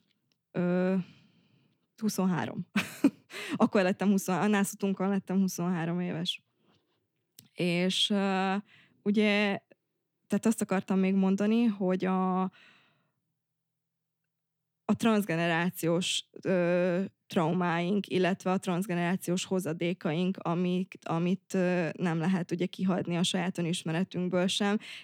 23. Akkor lettem 20, a lettem 23 éves. És uh, ugye tehát azt akartam még mondani, hogy a, a transgenerációs uh, traumáink, illetve a transgenerációs hozadékaink, amik, amit uh, nem lehet ugye kihadni a saját önismeretünkből sem,